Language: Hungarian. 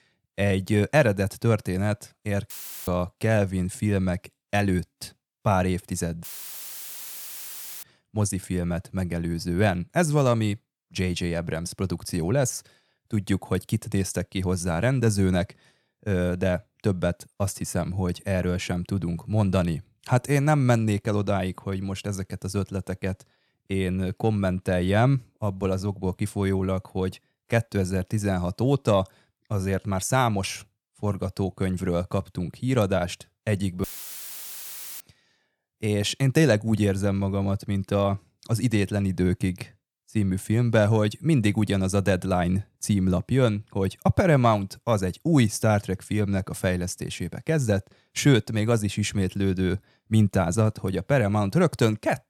egy eredet történet érkezik a Kelvin filmek előtt pár évtizeddel, mozifilmet megelőzően. Ez valami J.J. Abrams produkció lesz. Tudjuk, hogy kit néztek ki hozzá a rendezőnek, de többet azt hiszem, hogy erről sem tudunk mondani. Hát én nem mennék el odáig, hogy most ezeket az ötleteket én kommenteljem, abból az okból kifolyólag, hogy 2016 óta azért már számos forgatókönyvről kaptunk híradást, egyikből És én tényleg úgy érzem magamat, mint a, az Idétlen időkig című filmben, hogy mindig ugyanaz a Deadline címlap jön, hogy a Paramount az egy új Star Trek filmnek a fejlesztésébe kezdett, sőt, még az is ismétlődő mintázat, hogy a Paramount rögtön